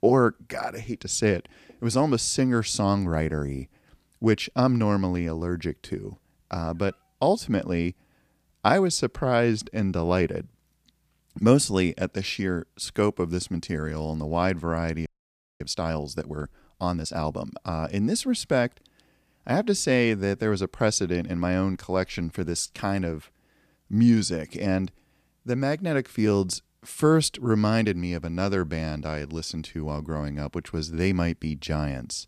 Or, God, I hate to say it. It was almost singer songwritery, which I'm normally allergic to. Uh, but ultimately, I was surprised and delighted, mostly at the sheer scope of this material and the wide variety of styles that were on this album. Uh, in this respect, I have to say that there was a precedent in my own collection for this kind of music, and the magnetic fields first reminded me of another band i had listened to while growing up which was they might be giants